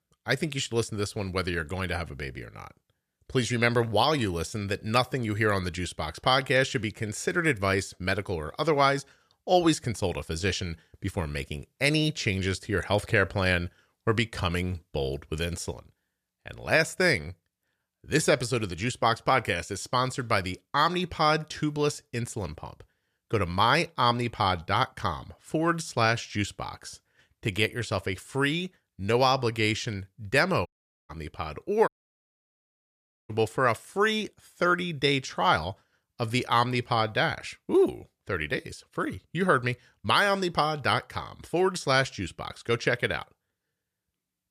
I think you should listen to this one whether you're going to have a baby or not. Please remember while you listen that nothing you hear on the Juicebox podcast should be considered advice, medical or otherwise. Always consult a physician before making any changes to your healthcare plan or becoming bold with insulin. And last thing, this episode of the Juicebox Podcast is sponsored by the Omnipod Tubeless Insulin Pump. Go to myomnipod.com forward slash juicebox to get yourself a free, no obligation demo Omnipod or eligible for a free 30-day trial of the Omnipod Dash. Ooh, 30 days, free. You heard me, myomnipod.com forward slash juicebox. Go check it out